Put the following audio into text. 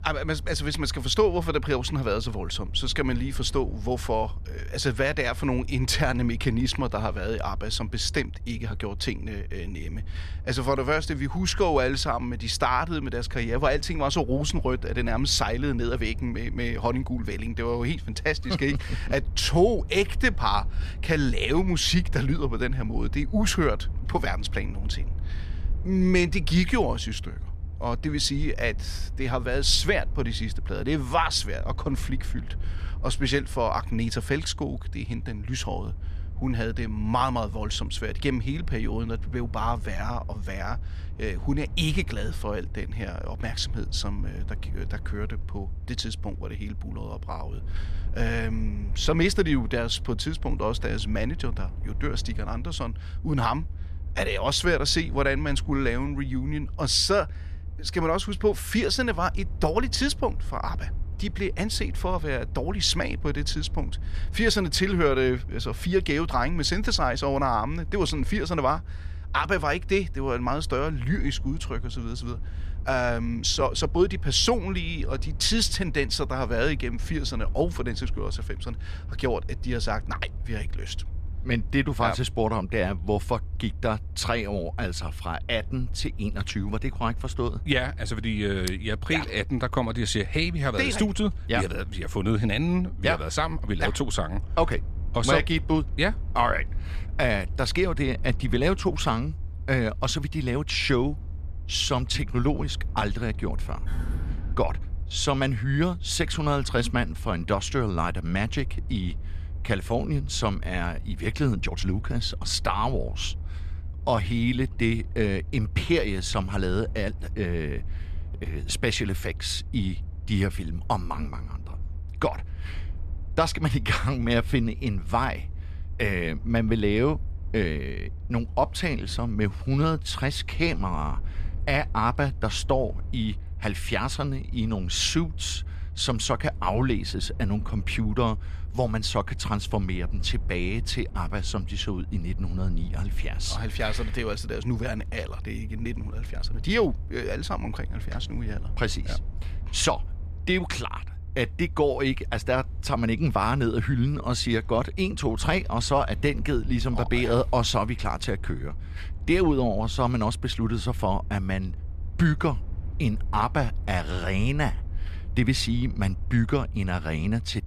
Altså, hvis man skal forstå, hvorfor der prævsen har været så voldsom, så skal man lige forstå, hvorfor, altså, hvad det er for nogle interne mekanismer, der har været i arbejde, som bestemt ikke har gjort tingene nemme. Altså, for det første, vi husker jo alle sammen, at de startede med deres karriere, hvor alting var så rosenrødt, at det nærmest sejlede ned ad væggen med, med Det var jo helt fantastisk, ikke? At to ægtepar kan lave musik, der lyder på den her måde. Det er ushørt på verdensplan nogensinde. Men det gik jo også i stykker. Og det vil sige, at det har været svært på de sidste plader. Det var svært og konfliktfyldt. Og specielt for Agneta Felskog, det er hende den lyshårede. Hun havde det meget, meget voldsomt svært gennem hele perioden, og det blev bare værre og værre. Uh, hun er ikke glad for al den her opmærksomhed, som uh, der, der kørte på det tidspunkt, hvor det hele bullerede og bragede. Uh, så mister de jo deres, på et tidspunkt også deres manager, der jo dør, Stigern Andersson. Uden ham er det også svært at se, hvordan man skulle lave en reunion. Og så skal man også huske på, at 80'erne var et dårligt tidspunkt for Arbe. De blev anset for at være dårlig smag på det tidspunkt. 80'erne tilhørte altså, fire gave-drenge med synthesizer under armene. Det var sådan 80'erne var. Appe var ikke det. Det var et meget større lyrisk udtryk osv. Så, videre, så, videre. Um, så Så både de personlige og de tidstendenser, der har været igennem 80'erne og for den skyld også 90'erne, har gjort, at de har sagt nej, vi har ikke lyst. Men det, du faktisk spurgte om, det er, hvorfor gik der tre år, altså fra 18 til 21, var det korrekt forstået. Ja, altså fordi øh, i april ja. 18, der kommer de og siger, hey, vi har været det i studiet, ja. vi, har lavet, vi har fundet hinanden, vi ja. har været sammen, og vi lavede ja. to sange. Okay, Og, og Må så jeg give et bud? Ja. All right. uh, Der sker jo det, at de vil lave to sange, uh, og så vil de lave et show, som teknologisk aldrig er gjort før. Godt. Så man hyrer 650 mand for Industrial Light Magic i... Kalifornien, som er i virkeligheden George Lucas og Star Wars, og hele det øh, imperie, som har lavet alt øh, special effects i de her film, og mange, mange andre. Godt. Der skal man i gang med at finde en vej. Øh, man vil lave øh, nogle optagelser med 160 kameraer af ABBA, der står i 70'erne i nogle suits, som så kan aflæses af nogle computer, hvor man så kan transformere dem tilbage til ABBA, som de så ud i 1979. Og 70'erne, det er jo altså deres nuværende alder, det er ikke 1970'erne. De er jo øh, alle sammen omkring 70 nu i alder. Præcis. Ja. Så, det er jo klart, at det går ikke, altså der tager man ikke en vare ned af hylden og siger, godt, 1, 2, 3, og så er den givet ligesom oh, barberet, ja. og så er vi klar til at køre. Derudover så har man også besluttet sig for, at man bygger en ABBA-arena-arena. Det vil sige, at man bygger en arena til,